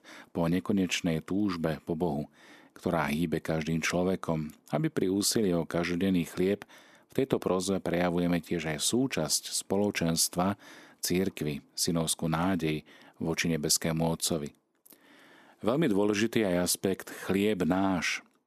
po nekonečnej túžbe po Bohu, ktorá hýbe každým človekom, aby pri úsilí o každodenný chlieb v tejto proze prejavujeme tiež aj súčasť spoločenstva, církvy, synovskú nádej voči nebeskému otcovi. Veľmi dôležitý aj aspekt chlieb náš.